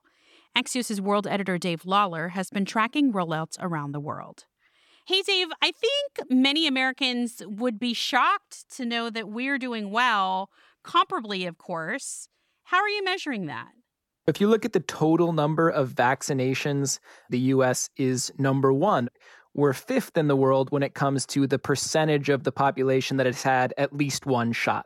Axios's world editor Dave Lawler has been tracking rollouts around the world. Hey, Dave, I think many Americans would be shocked to know that we're doing well, comparably, of course. How are you measuring that? If you look at the total number of vaccinations, the US is number one. We're fifth in the world when it comes to the percentage of the population that has had at least one